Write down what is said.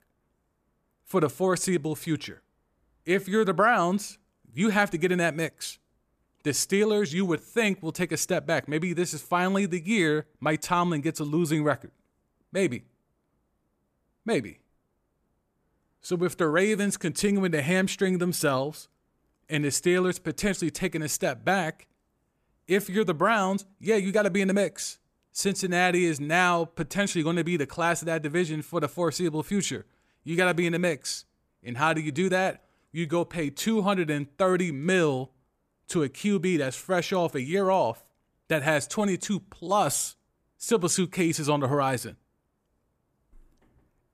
for the foreseeable future. If you're the Browns, you have to get in that mix. The Steelers, you would think, will take a step back. Maybe this is finally the year Mike Tomlin gets a losing record. Maybe. Maybe. So, with the Ravens continuing to hamstring themselves and the Steelers potentially taking a step back, if you're the Browns, yeah, you got to be in the mix. Cincinnati is now potentially going to be the class of that division for the foreseeable future. You got to be in the mix. And how do you do that? You go pay 230 mil to a QB that's fresh off a year off that has 22-plus silver suitcases on the horizon.